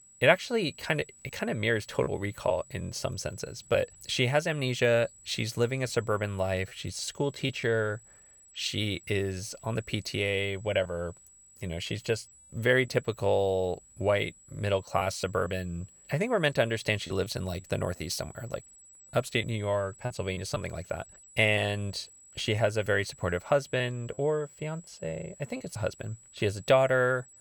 It actually kind of it kind of mirrors total recall in some senses, but she has amnesia. She's living a suburban life. She's a school teacher. She is on the PTA, whatever. You know, she's just very typical white middle-class suburban. I think we're meant to understand she lives in like the northeast somewhere, like upstate New York, Pennsylvania, something like that. And she has a very supportive husband or fiance. I think it's a husband. She has a daughter.